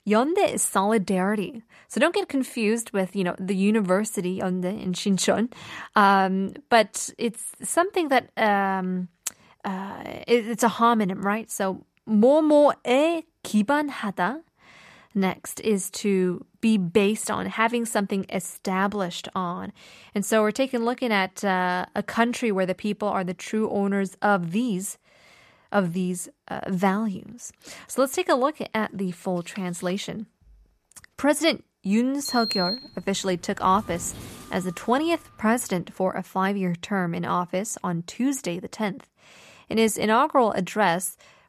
Yonde is solidarity. So don't get confused with you know the university yonde in Shincheon. Um, But it's something that um, uh, it's a homonym, right? So more more e kiban hada. Next is to be based on having something established on, and so we're taking a look at uh, a country where the people are the true owners of these of these uh, values. So let's take a look at the full translation. President Yoon Suk-yeol officially took office as the 20th president for a 5-year term in office on Tuesday the 10th. In his inaugural address,